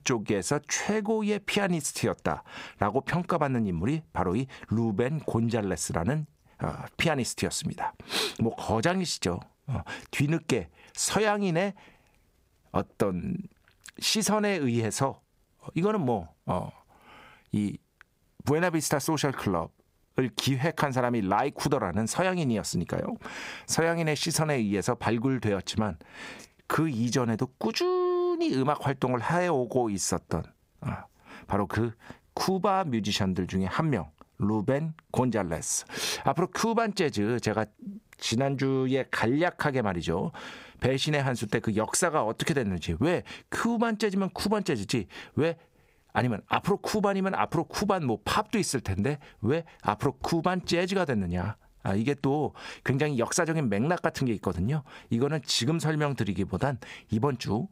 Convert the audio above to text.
최고의 피아니스트였다라고 평가받는 인물이 바로 이 루벤 곤잘레스라는 피아니스트였습니다. 뭐 거장이시죠. 뒤늦게 서양인의 어떤 시선에 의해서 이거는 뭐이 어 부에나비스타 소셜클럽을 기획한 사람이 라이 쿠더라는 서양인이었으니까요. 서양인의 시선에 의해서 발굴되었지만 그 이전에도 꾸준히 음악 활동을 해오고 있었던 바로 그 쿠바 뮤지션들 중에 한 명, 루벤 곤잘레스. 앞으로 쿠반 재즈, 제가 지난주에 간략하게 말이죠. 배신의 한수때그 역사가 어떻게 됐는지. 왜 쿠반 재즈면 쿠반 재즈지? 왜? 아니면 앞으로 쿠반이면 앞으로 쿠반 뭐 팝도 있을 텐데 왜 앞으로 쿠반 재즈가 됐느냐 아, 이게 또 굉장히 역사적인 맥락 같은 게 있거든요 이거는 지금 설명드리기보단 이번 주